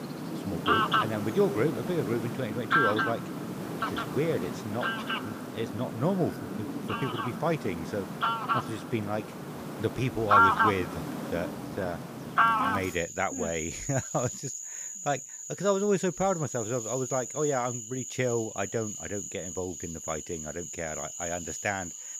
small group. And then with your group, a bigger group in 2022, I was like. It's just weird. It's not It's not normal for, for for people to be fighting. So, it must have just been like the people I was with that uh, yeah. made it that yeah. way. I was just like, because I was always so proud of myself. So I was like, oh, yeah, I'm really chill. I don't I don't get involved in the fighting. I don't care. I, I understand.